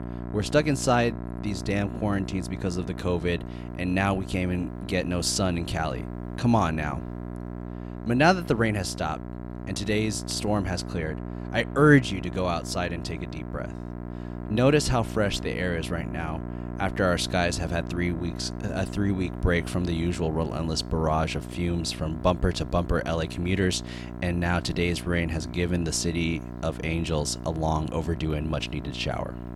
we're stuck inside these damn quarantines because of the COVID, and now we can't even get no sun in Cali. Come on now. But now that the rain has stopped and today's storm has cleared, I urge you to go outside and take a deep breath. Notice how fresh the air is right now, after our skies have had three weeks, a three week break from the usual relentless barrage of fumes from bumper to bumper LA commuters, and now today's rain has given the city of angels a long overdue and much needed shower.